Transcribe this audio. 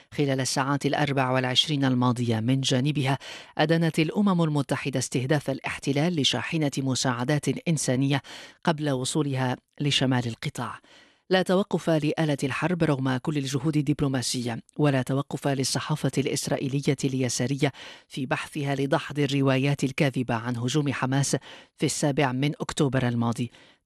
خلال الساعات الأربع والعشرين الماضية من جانبها أدانت الأمم المتحدة استهداف الاحتلال لشاحنة مساعدات إنسانية قبل وصولها لشمال القطاع لا توقف لاله الحرب رغم كل الجهود الدبلوماسيه ولا توقف للصحافه الاسرائيليه اليساريه في بحثها لدحض الروايات الكاذبه عن هجوم حماس في السابع من اكتوبر الماضي